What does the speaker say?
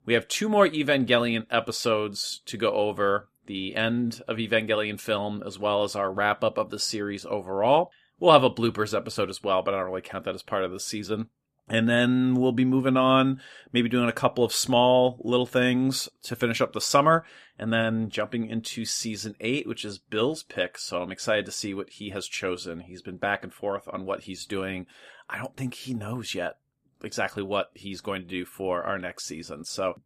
we have two more evangelion episodes to go over the end of Evangelion Film, as well as our wrap up of the series overall. We'll have a bloopers episode as well, but I don't really count that as part of the season. And then we'll be moving on, maybe doing a couple of small little things to finish up the summer, and then jumping into season eight, which is Bill's pick. So I'm excited to see what he has chosen. He's been back and forth on what he's doing. I don't think he knows yet exactly what he's going to do for our next season. So